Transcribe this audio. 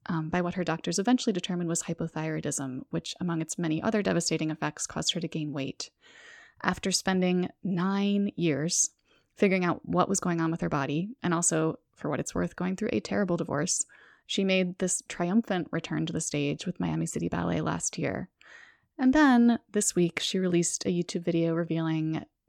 um, by what her doctors eventually determined was hypothyroidism, which, among its many other devastating effects, caused her to gain weight. After spending nine years figuring out what was going on with her body, and also, for what it's worth, going through a terrible divorce, she made this triumphant return to the stage with Miami City Ballet last year. And then this week, she released a YouTube video revealing